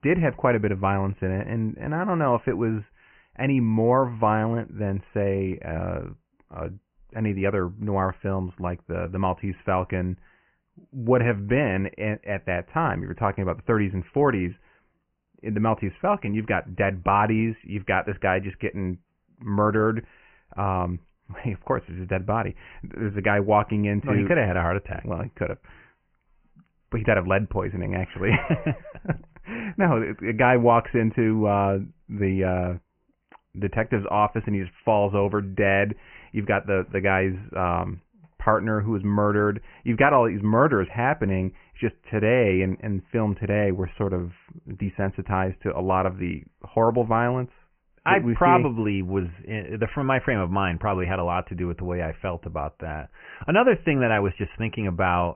did have quite a bit of violence in it, and and I don't know if it was any more violent than say uh, a. Any of the other noir films like the the Maltese Falcon would have been at, at that time. You were talking about the 30s and 40s. In the Maltese Falcon, you've got dead bodies. You've got this guy just getting murdered. Um, hey, of course, there's a dead body. There's a guy walking into. Well, he could have had a heart attack. Well, he could have. But he died of lead poisoning, actually. no, the guy walks into uh, the. Uh, Detective's office, and he just falls over dead. You've got the the guy's um, partner who was murdered. You've got all these murders happening. It's just today, in, in film today, we're sort of desensitized to a lot of the horrible violence. I probably see. was, the, from my frame of mind, probably had a lot to do with the way I felt about that. Another thing that I was just thinking about,